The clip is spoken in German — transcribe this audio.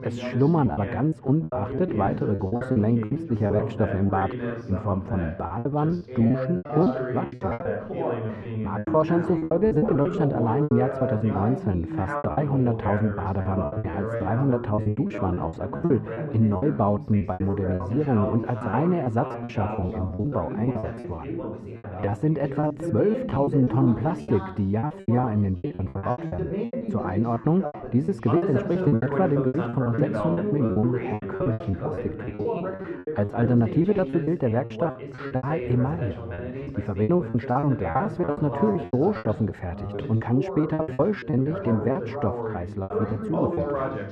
Es schlummern aber ganz unbeachtet weitere große Mengen künstlicher Werkstoffe im Bad in Form von Badewannen, Duschen und Waschtischen. Marktforschern zufolge sind in Deutschland allein im Jahr 2019 fast 300.000 Badewannen und mehr als 300.000 Duschwannen aus Acryl in Neubauten bei Modernisierungen und als reine Ersatzbeschaffung im Wohnbau eingesetzt worden. Das sind etwa 12.000 Tonnen Plastik, die Jahr für Jahr in den Bädern verbaut werden. Zur Einordnung, dieses Gewicht entspricht in etwa dem Gewicht von rund 600 Millionen herkömmlichen Plastiktüten. Als Alternative dazu gilt der Werkstoff Stahlemaille. Die Verbindung von Stahl und Glas wird aus natürlichen Rohstoffen gefertigt und kann später vollständig dem Wertstoffkreislauf wieder zugeführt werden.